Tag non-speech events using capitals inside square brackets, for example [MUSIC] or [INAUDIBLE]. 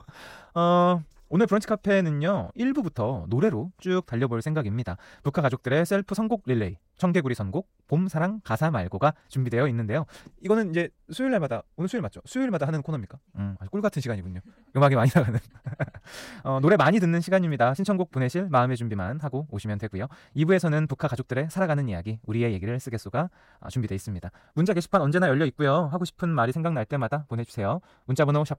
오늘 브런치 카페는요, 1부부터 노래로 쭉 달려볼 생각입니다 북카 가족들의 셀프 선곡 릴레이 청개구리 선곡 봄사랑 가사 말고가 준비되어 있는데요 이거는 이제 수요일마다 오늘 수요일 맞죠? 수요일마다 하는 코너입니까? 음, 아주 꿀같은 시간이군요 [LAUGHS] 음악이 많이 나가는 [LAUGHS] 어, 노래 많이 듣는 시간입니다 신청곡 보내실 마음의 준비만 하고 오시면 되고요 2부에서는 북카 가족들의 살아가는 이야기 우리의 얘기를 쓰겠소가 준비되어 있습니다 문자 게시판 언제나 열려있고요 하고 싶은 말이 생각날 때마다 보내주세요 문자 번호